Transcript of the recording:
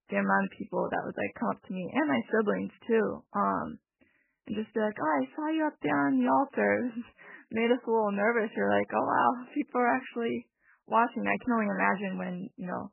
the amount of people that would like come up to me and my siblings too um. And just be like, oh, I saw you up there on the altar. Made us a little nervous. We were like, oh wow, people are actually watching. I can only imagine when, you know,